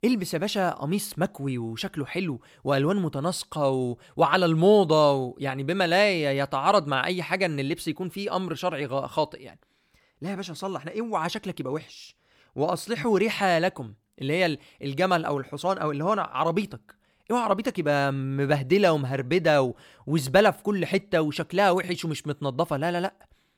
البس يا باشا قميص مكوي وشكله حلو والوان متناسقه و... وعلى الموضه و... يعني بما لا يتعارض مع اي حاجه ان اللبس يكون فيه امر شرعي خاطئ يعني. لا يا باشا صلح لا اوعى شكلك يبقى وحش واصلحوا ريحة لكم اللي هي الجمل او الحصان او اللي هو عربيتك اوعى عربيتك يبقى مبهدله ومهربده وزباله في كل حته وشكلها وحش ومش متنظفة لا لا لا